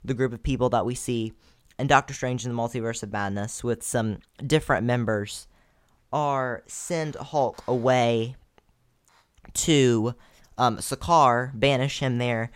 the group of people that we see and dr strange in the multiverse of madness with some different members are send hulk away to um, Sakar, banish him there